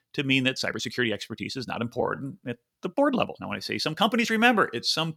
to mean that cybersecurity expertise is not important. At the board level. Now, when I say some companies, remember it's some